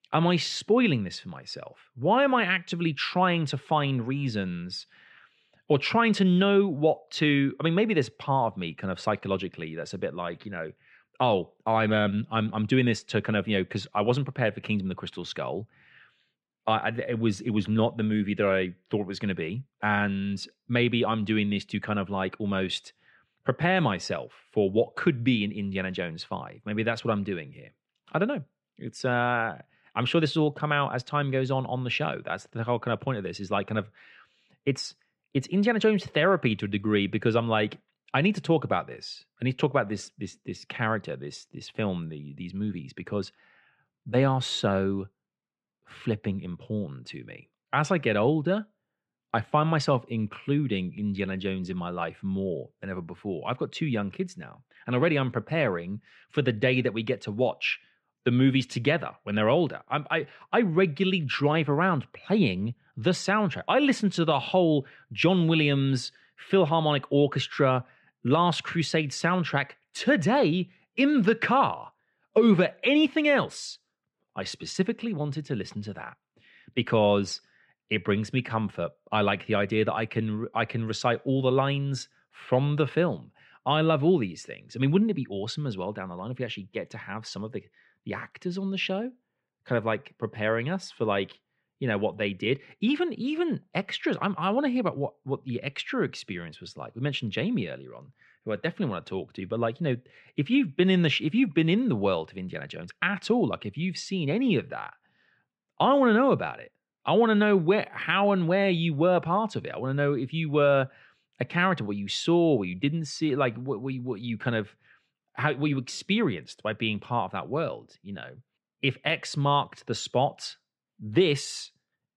am I spoiling this for myself? Why am I actively trying to find reasons or trying to know what to?" I mean, maybe there's part of me, kind of psychologically, that's a bit like, you know, "Oh, I'm um, I'm I'm doing this to kind of you know because I wasn't prepared for Kingdom of the Crystal Skull. I, I, it was it was not the movie that I thought it was going to be, and maybe I'm doing this to kind of like almost." Prepare myself for what could be in Indiana Jones Five. Maybe that's what I'm doing here. I don't know. It's uh, I'm sure this will all come out as time goes on on the show. That's the whole kind of point of this. Is like kind of it's it's Indiana Jones therapy to a degree because I'm like I need to talk about this. I need to talk about this this this character, this this film, the these movies because they are so flipping important to me as I get older. I find myself including Indiana Jones in my life more than ever before. I've got two young kids now, and already I'm preparing for the day that we get to watch the movies together when they're older. I, I, I regularly drive around playing the soundtrack. I listen to the whole John Williams Philharmonic Orchestra Last Crusade soundtrack today in the car over anything else. I specifically wanted to listen to that because. It brings me comfort. I like the idea that I can I can recite all the lines from the film. I love all these things. I mean, wouldn't it be awesome as well down the line if we actually get to have some of the, the actors on the show, kind of like preparing us for like you know what they did. Even even extras. I'm, I want to hear about what what the extra experience was like. We mentioned Jamie earlier on, who I definitely want to talk to. But like you know, if you've been in the if you've been in the world of Indiana Jones at all, like if you've seen any of that, I want to know about it. I want to know where, how, and where you were part of it. I want to know if you were a character. What you saw, what you didn't see, like what, what, you, what you kind of, how, were you experienced by being part of that world. You know, if X marked the spot, this